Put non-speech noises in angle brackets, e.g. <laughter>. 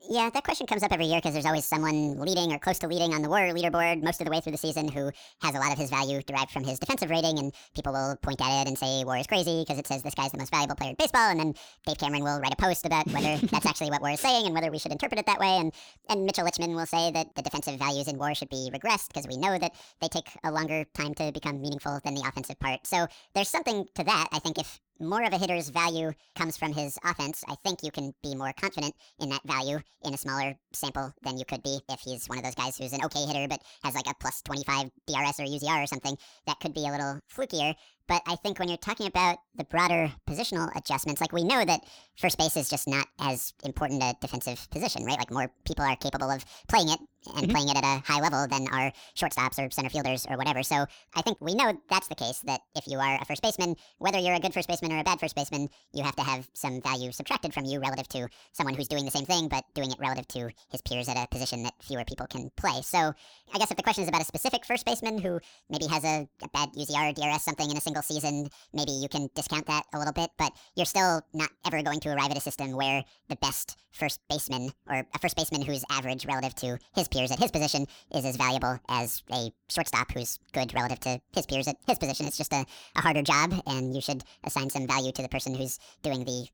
Yeah, that question comes up every year cuz there's always someone leading or close to leading on the WAR leaderboard most of the way through the season who has a lot of his value derived from his defensive rating and people will point at it and say WAR is crazy cuz it says this guy is the most valuable player in baseball and then Dave Cameron will write a post about whether <laughs> that's actually what WAR is saying and whether we should interpret it that way and and Mitchell Lichman will say that the defensive values in war should be regressed because we know that they take a longer time to become meaningful than the offensive part. So there's something to that. I think if more of a hitter's value comes from his offense, I think you can be more confident in that value in a smaller sample than you could be if he's one of those guys who's an okay hitter, but has like a plus 25. DRS or UZR or something that could be a little flukier. But I think when you're talking about the broader positional adjustments, like we know that first base is just not as important a defensive position, right? Like more people are capable of playing it and mm-hmm. playing it at a high level than our shortstops or center fielders or whatever. So I think we know that's the case that if you are a first baseman, whether you're a good first baseman or a bad first baseman, you have to have some value subtracted from you relative to someone who's doing the same thing, but doing it relative to his peers at a position that fewer people can play. So I guess if the question is about a specific first baseman who maybe has a, a bad UZR, DRS, something in a single season, maybe you can discount that a little bit, but you're still not. Ever going to arrive at a system where the best first baseman or a first baseman who's average relative to his peers at his position is as valuable as a shortstop who's good relative to his peers at his position? It's just a, a harder job, and you should assign some value to the person who's doing the